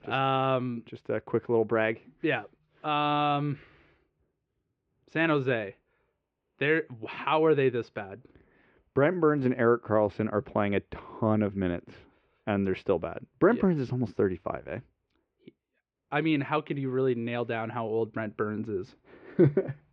Just, um just a quick little brag. Yeah. Um San Jose. They how are they this bad? Brent Burns and Eric Carlson are playing a ton of minutes and they're still bad. Brent yeah. Burns is almost 35, eh? I mean, how can you really nail down how old Brent Burns is?